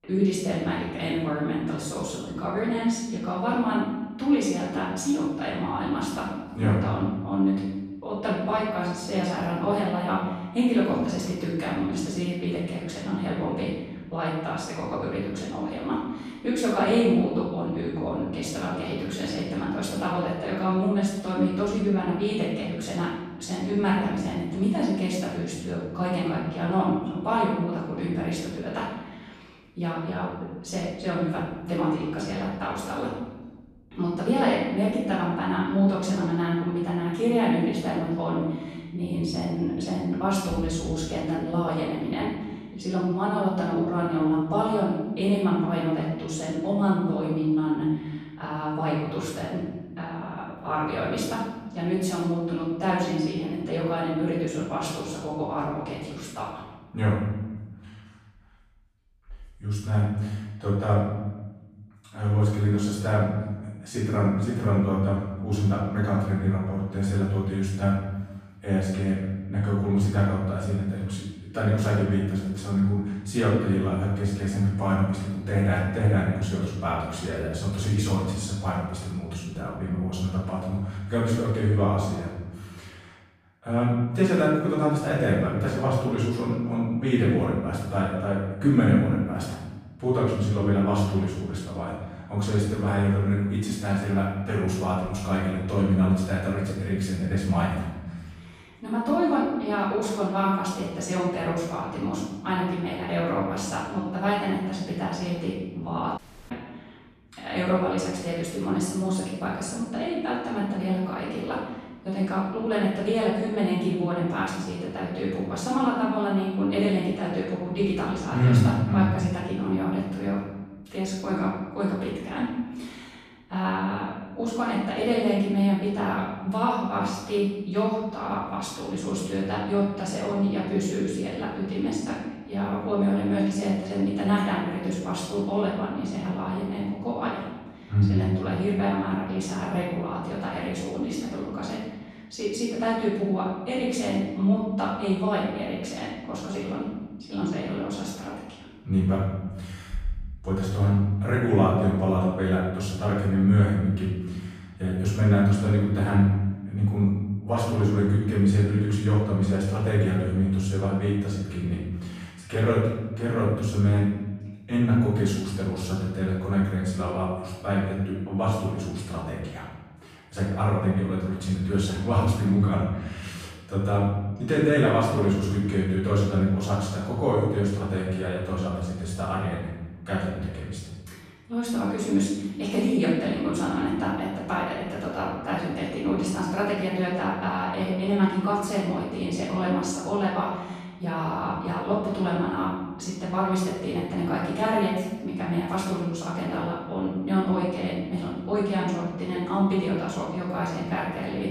yhdistelmä, eli Environmental, Social and Governance, joka on varmaan. Tuli sieltä sijoittajamaailmasta, mutta on, on nyt ottanut paikkaansa CSRn ohella ja henkilökohtaisesti tykkää. Mun mielestä siihen viitekehykseen on helpompi laittaa se koko yrityksen ohjelma. Yksi, joka ei muutu, on YK on kestävän kehityksen 17 tavoitetta, joka mun mielestä toimii tosi hyvänä viitekehyksenä sen ymmärtämiseen, että mitä se kestävyystyö kaiken kaikkiaan on. Se on paljon muuta kuin ympäristötyötä ja, ja se, se on hyvä tematiikka siellä taustalla. Mutta vielä merkittävämpänä muutoksena mä näen, kun mitä nämä kirjainyhdistelmät on, niin sen, sen vastuullisuuskentän laajeneminen. Eli silloin kun mä oon aloittanut ura, niin ollaan paljon enemmän painotettu sen oman toiminnan ää, vaikutusten ää, arvioimista. Ja nyt se on muuttunut täysin siihen, että jokainen yritys on vastuussa koko arvoketjustaan. Joo. Just näin. Tota, Luoskelin tuossa sitä. Sitran, Sitran tuota, uusinta megatrendiraporttia. Siellä tuotiin just tämä ESG-näkökulma sitä kautta esiin, että esimerkiksi, tai niin kuin säkin viittasit, että se on niin kuin sijoittajilla yhä keskeisempi painopiste, kun tehdään, tehdään niin kuin sijoituspäätöksiä. Ja se on tosi iso itse asiassa painopiste muutos, mitä on viime vuosina tapahtunut, mikä on tietysti oikein hyvä asia. miten se näet, kun katsotaan tästä eteenpäin? Mitä se vastuullisuus on, on viiden vuoden päästä tai, tai kymmenen vuoden päästä? puhutaanko me silloin vielä vastuullisuudesta vai onko se sitten vähän jo tämmöinen itsestäänselvä perusvaatimus kaikille toiminnalle, että sitä ei tarvitse erikseen edes mainita? No mä toivon ja uskon vahvasti, että se on perusvaatimus ainakin meillä Euroopassa, mutta väitän, että se pitää silti vaatia. Euroopan lisäksi tietysti monessa muussakin paikassa, mutta ei välttämättä vielä kaikilla. Joten luulen, että vielä kymmenenkin vuoden päästä siitä täytyy puhua samalla tavalla, niin kuin edelleenkin täytyy puhua digitalisaatiosta, mm, vaikka mm. sitäkin on johdettu jo ties kuinka, kuinka pitkään. Äh, uskon, että edelleenkin meidän pitää vahvasti johtaa vastuullisuustyötä, jotta se on ja pysyy siellä ytimessä. Ja huomioiden myöskin se, että se mitä nähdään yritysvastuun olevan, niin sehän laajenee koko ajan. Hmm. Sinne tulee hirveä määrä lisää regulaatiota eri suunnista, jolloin se, siitä täytyy puhua erikseen, mutta ei vain erikseen, koska silloin, silloin se ei ole osa strategiaa. Niinpä. Voitaisiin tuohon regulaation palata vielä tuossa tarkemmin myöhemminkin. Ja jos mennään tuosta niin tähän. Niin vastuullisuuden kytkemiseen, yrityksen johtamiseen ja strategiatyöhön, mihin tuossa jo vähän viittasitkin, niin se kerroit, tuossa meidän ennakkokeskustelussa, että teille Konegrensillä ollaan just päivitetty vastuullisuusstrategia. Ja säkin arvatenkin olet ollut sinne työssä vahvasti mukana. Tota, miten teillä vastuullisuus kytkeytyy toisaalta osaksi sitä koko yhtiöstrategiaa ja toisaalta sitten sitä arjen käytännön tekemistä? Loistava kysymys. Ehkä liiottelin, kun sanoin, että, että, että, että täysin tehtiin uudestaan strategiatyötä, enemmänkin katselmoitiin se olemassa oleva ja, ja lopputulemana sitten varmistettiin, että ne kaikki kärjet, mikä meidän vastuullisuusagendalla on, ne on oikein. Meillä on oikean sorttinen ambitiotaso jokaiseen kärkeen